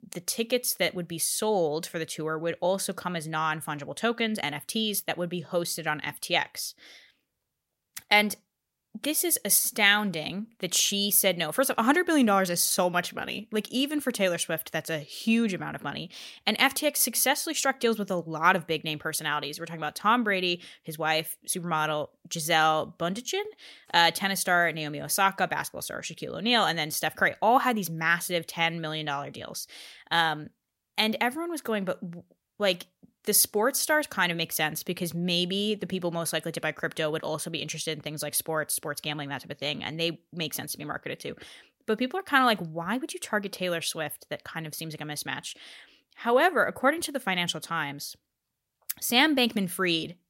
the tickets that would be sold for the tour would also come as non-fungible tokens nfts that would be hosted on ftx and this is astounding that she said no. First of all, $100 billion is so much money. Like even for Taylor Swift, that's a huge amount of money. And FTX successfully struck deals with a lot of big name personalities. We're talking about Tom Brady, his wife supermodel Giselle Bundchen, uh, tennis star Naomi Osaka, basketball star Shaquille O'Neal, and then Steph Curry all had these massive $10 million deals. Um, and everyone was going but like the sports stars kind of make sense because maybe the people most likely to buy crypto would also be interested in things like sports, sports gambling, that type of thing, and they make sense to be marketed to. But people are kind of like, why would you target Taylor Swift? That kind of seems like a mismatch. However, according to the Financial Times, Sam Bankman fried